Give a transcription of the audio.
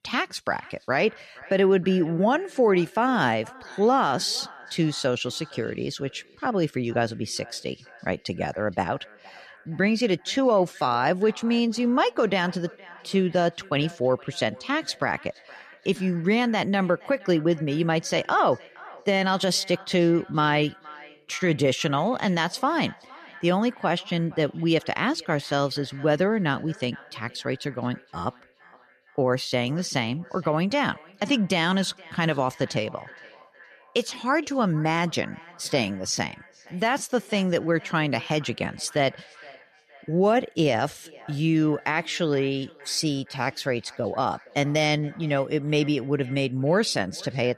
tax bracket right but it would be 145 plus two social securities which probably for you guys will be 60 right together about brings you to 205 which means you might go down to the to the 24% tax bracket if you ran that number quickly with me you might say oh then i'll just stick to my traditional and that's fine the only question that we have to ask ourselves is whether or not we think tax rates are going up or staying the same or going down i think down is kind of off the table it's hard to imagine staying the same. That's the thing that we're trying to hedge against that what if you actually see tax rates go up and then, you know, it maybe it would have made more sense to pay